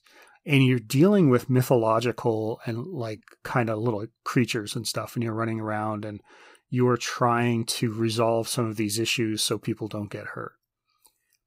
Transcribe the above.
And you're dealing with mythological and like kind of little creatures and stuff, and you're running around and you're trying to resolve some of these issues so people don't get hurt.